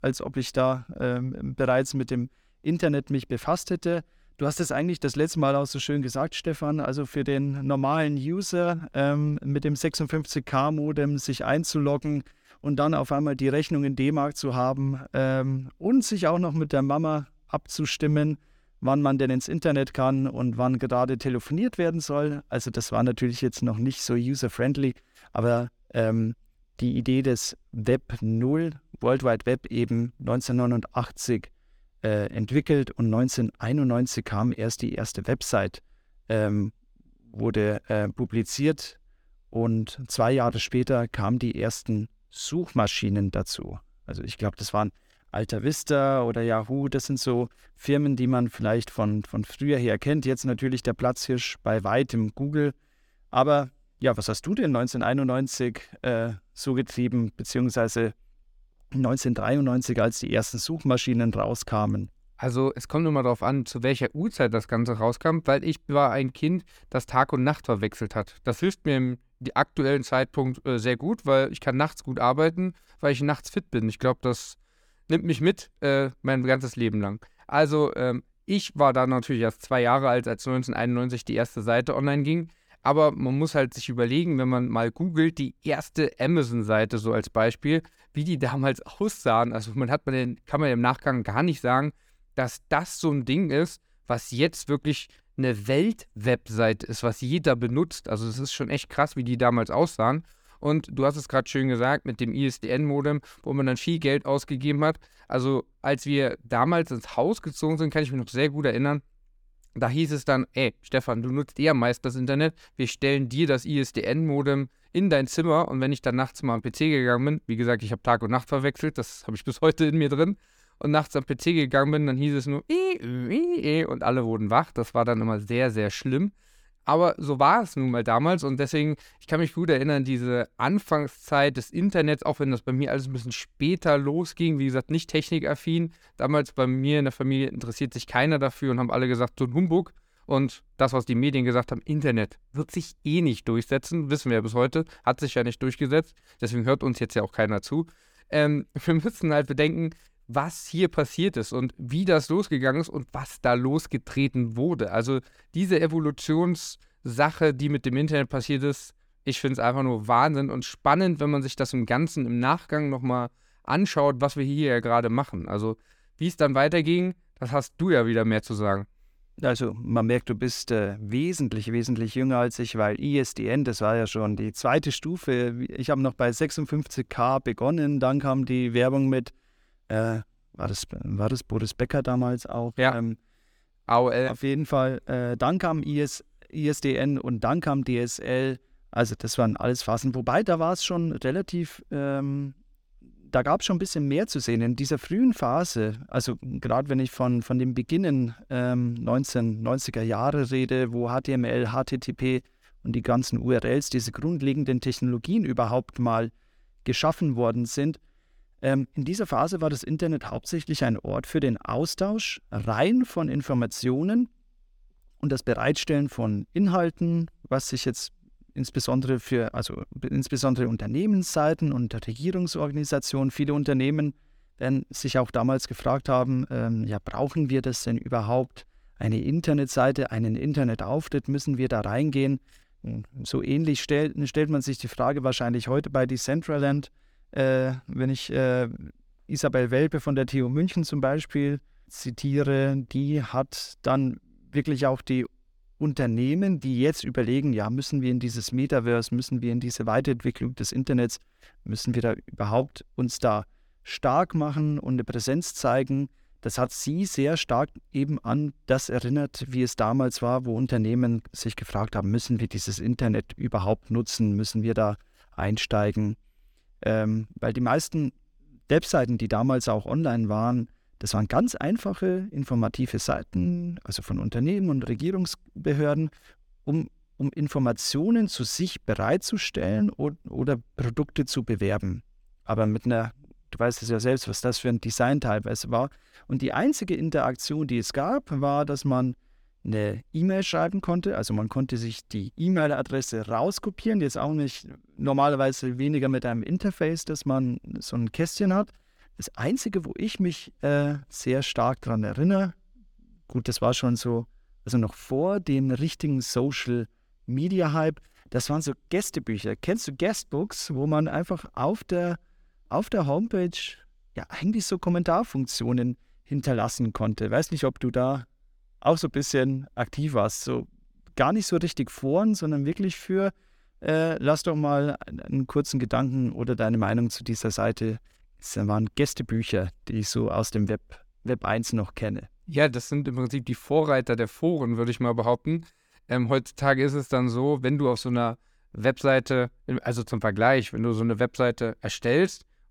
als ob ich da ähm, bereits mit dem Internet mich befasst hätte. Du hast es eigentlich das letzte Mal auch so schön gesagt, Stefan. Also für den normalen User ähm, mit dem 56K-Modem sich einzuloggen und dann auf einmal die Rechnung in D-Mark zu haben ähm, und sich auch noch mit der Mama abzustimmen wann man denn ins Internet kann und wann gerade telefoniert werden soll. Also das war natürlich jetzt noch nicht so user-friendly, aber ähm, die Idee des Web 0, World Wide Web eben 1989 äh, entwickelt und 1991 kam erst die erste Website, ähm, wurde äh, publiziert und zwei Jahre später kamen die ersten Suchmaschinen dazu. Also ich glaube, das waren... Alta Vista oder Yahoo, das sind so Firmen, die man vielleicht von, von früher her kennt. Jetzt natürlich der Platzhirsch bei weitem Google. Aber ja, was hast du denn 1991 äh, so getrieben, beziehungsweise 1993, als die ersten Suchmaschinen rauskamen? Also es kommt nur mal darauf an, zu welcher Uhrzeit das Ganze rauskam, weil ich war ein Kind, das Tag und Nacht verwechselt hat. Das hilft mir im, im aktuellen Zeitpunkt äh, sehr gut, weil ich kann nachts gut arbeiten, weil ich nachts fit bin. Ich glaube, dass. Nimmt mich mit äh, mein ganzes Leben lang. Also ähm, ich war da natürlich erst zwei Jahre alt, als 1991 die erste Seite online ging. Aber man muss halt sich überlegen, wenn man mal googelt, die erste Amazon-Seite so als Beispiel, wie die damals aussahen. Also man hat den, kann man im Nachgang gar nicht sagen, dass das so ein Ding ist, was jetzt wirklich eine Weltwebseite ist, was jeder benutzt. Also es ist schon echt krass, wie die damals aussahen. Und du hast es gerade schön gesagt mit dem ISDN-Modem, wo man dann viel Geld ausgegeben hat. Also, als wir damals ins Haus gezogen sind, kann ich mich noch sehr gut erinnern. Da hieß es dann: Ey, Stefan, du nutzt eher meist das Internet. Wir stellen dir das ISDN-Modem in dein Zimmer. Und wenn ich dann nachts mal am PC gegangen bin, wie gesagt, ich habe Tag und Nacht verwechselt, das habe ich bis heute in mir drin, und nachts am PC gegangen bin, dann hieß es nur: und alle wurden wach. Das war dann immer sehr, sehr schlimm. Aber so war es nun mal damals und deswegen, ich kann mich gut erinnern, diese Anfangszeit des Internets, auch wenn das bei mir alles ein bisschen später losging, wie gesagt, nicht technikaffin. Damals bei mir in der Familie interessiert sich keiner dafür und haben alle gesagt, so ein Humbug. Und das, was die Medien gesagt haben, Internet wird sich eh nicht durchsetzen. Wissen wir ja bis heute, hat sich ja nicht durchgesetzt. Deswegen hört uns jetzt ja auch keiner zu. Ähm, wir müssen halt bedenken. Was hier passiert ist und wie das losgegangen ist und was da losgetreten wurde. Also, diese Evolutionssache, die mit dem Internet passiert ist, ich finde es einfach nur Wahnsinn und spannend, wenn man sich das im Ganzen im Nachgang nochmal anschaut, was wir hier ja gerade machen. Also, wie es dann weiterging, das hast du ja wieder mehr zu sagen. Also, man merkt, du bist äh, wesentlich, wesentlich jünger als ich, weil ISDN, das war ja schon die zweite Stufe. Ich habe noch bei 56k begonnen, dann kam die Werbung mit. Äh, war, das, war das Boris Becker damals auch? Ja, ähm, AOL. auf jeden Fall. Äh, dann kam IS, ISDN und dann kam DSL, also das waren alles Phasen. Wobei, da war es schon relativ, ähm, da gab es schon ein bisschen mehr zu sehen in dieser frühen Phase, also gerade wenn ich von, von dem Beginn der ähm, 90er Jahre rede, wo HTML, HTTP und die ganzen URLs, diese grundlegenden Technologien überhaupt mal geschaffen worden sind. In dieser Phase war das Internet hauptsächlich ein Ort für den Austausch rein von Informationen und das Bereitstellen von Inhalten, was sich jetzt insbesondere für, also insbesondere Unternehmensseiten und Regierungsorganisationen, viele Unternehmen denn sich auch damals gefragt haben, ähm, ja brauchen wir das denn überhaupt, eine Internetseite, einen Internetauftritt, müssen wir da reingehen? Und so ähnlich stell, stellt man sich die Frage wahrscheinlich heute bei Decentraland, wenn ich Isabel Welpe von der TU München zum Beispiel zitiere, die hat dann wirklich auch die Unternehmen, die jetzt überlegen, ja, müssen wir in dieses Metaverse, müssen wir in diese Weiterentwicklung des Internets, müssen wir da überhaupt uns da stark machen und eine Präsenz zeigen. Das hat sie sehr stark eben an das erinnert, wie es damals war, wo Unternehmen sich gefragt haben, müssen wir dieses Internet überhaupt nutzen, müssen wir da einsteigen. Weil die meisten Webseiten, die damals auch online waren, das waren ganz einfache informative Seiten, also von Unternehmen und Regierungsbehörden, um, um Informationen zu sich bereitzustellen oder, oder Produkte zu bewerben. Aber mit einer, du weißt es ja selbst, was das für ein Design teilweise war. Und die einzige Interaktion, die es gab, war, dass man eine E-Mail schreiben konnte, also man konnte sich die E-Mail-Adresse rauskopieren, jetzt auch nicht normalerweise weniger mit einem Interface, dass man so ein Kästchen hat. Das Einzige, wo ich mich äh, sehr stark daran erinnere, gut, das war schon so, also noch vor dem richtigen Social Media-Hype, das waren so Gästebücher. Kennst du Guestbooks, wo man einfach auf der auf der Homepage ja eigentlich so Kommentarfunktionen hinterlassen konnte? Ich weiß nicht, ob du da auch so ein bisschen aktiv warst, so gar nicht so richtig Foren, sondern wirklich für, äh, lass doch mal einen, einen kurzen Gedanken oder deine Meinung zu dieser Seite. Das waren Gästebücher, die ich so aus dem Web, Web 1 noch kenne. Ja, das sind im Prinzip die Vorreiter der Foren, würde ich mal behaupten. Ähm, heutzutage ist es dann so, wenn du auf so einer Webseite, also zum Vergleich, wenn du so eine Webseite erstellst,